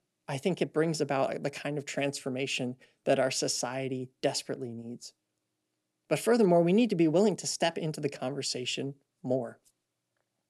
I think it brings about the kind of transformation that our society desperately needs. But furthermore, we need to be willing to step into the conversation more,